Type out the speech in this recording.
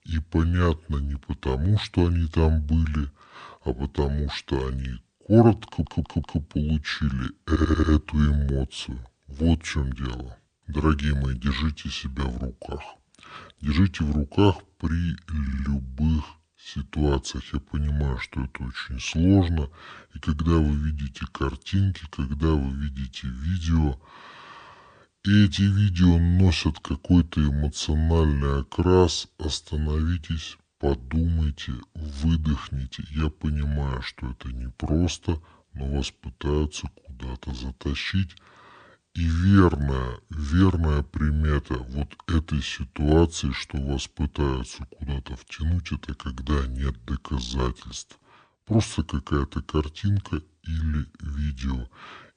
И понятно не потому, что они там были, а потому, что они коротко получили эту эмоцию. Вот в чем дело. Дорогие мои, держите себя в руках. Держите в руках при любых ситуациях. Я понимаю, что это очень сложно. И когда вы видите картинки, когда вы видите видео эти видео носят какой-то эмоциональный окрас. Остановитесь, подумайте, выдохните. Я понимаю, что это непросто, но вас пытаются куда-то затащить. И верная, верная примета вот этой ситуации, что вас пытаются куда-то втянуть, это когда нет доказательств. Просто какая-то картинка или видео.